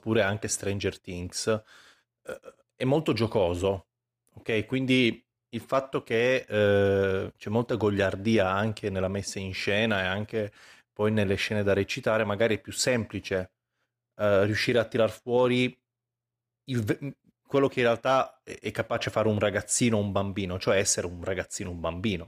anche Stranger Things, eh, è molto giocoso, ok? Quindi il fatto che eh, c'è molta gogliardia anche nella messa in scena e anche poi nelle scene da recitare, magari è più semplice eh, riuscire a tirar fuori il ve- quello che in realtà è, è capace fare un ragazzino o un bambino, cioè essere un ragazzino o un bambino,